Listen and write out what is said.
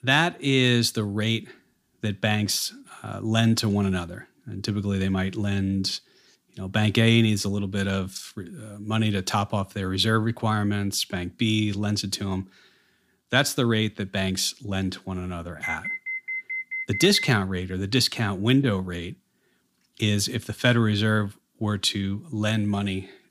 that is the rate that banks uh, lend to one another. And typically they might lend, you know, Bank A needs a little bit of money to top off their reserve requirements. Bank B lends it to them. That's the rate that banks lend to one another at. The discount rate or the discount window rate is if the Federal Reserve were to lend money